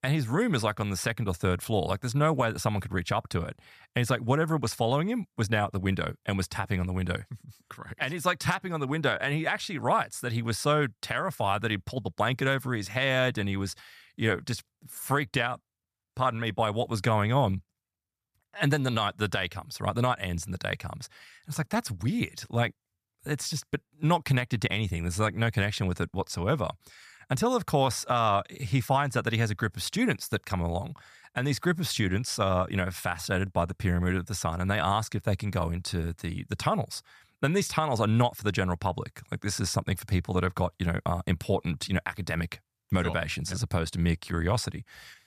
and his room is like on the second or third floor. Like, there's no way that someone could reach up to it. And he's like, whatever was following him was now at the window and was tapping on the window. Great. And he's like tapping on the window. And he actually writes that he was so terrified that he pulled the blanket over his head and he was, you know, just freaked out, pardon me, by what was going on. And then the night, the day comes, right? The night ends and the day comes. And it's like that's weird. Like it's just, but not connected to anything. There's like no connection with it whatsoever, until of course uh, he finds out that he has a group of students that come along, and these group of students are you know fascinated by the pyramid of the sun, and they ask if they can go into the the tunnels. And these tunnels are not for the general public. Like this is something for people that have got you know uh, important you know academic motivations sure. yep. as opposed to mere curiosity.